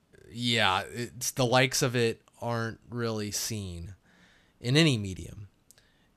yeah, it's the likes of it aren't really seen in any medium.